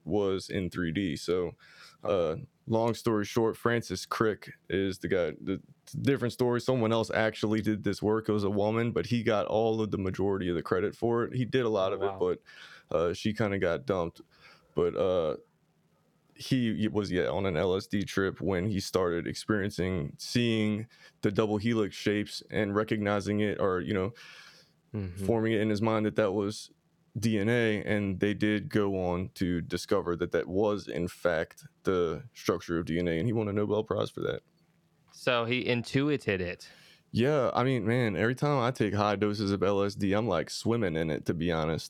was in 3D. So uh long story short francis crick is the guy the different story someone else actually did this work it was a woman but he got all of the majority of the credit for it he did a lot oh, of wow. it but uh she kind of got dumped but uh he was yeah on an LSD trip when he started experiencing seeing the double helix shapes and recognizing it or you know mm-hmm. forming it in his mind that that was DNA, and they did go on to discover that that was in fact the structure of DNA, and he won a Nobel Prize for that. So he intuited it. Yeah, I mean, man, every time I take high doses of LSD, I'm like swimming in it. To be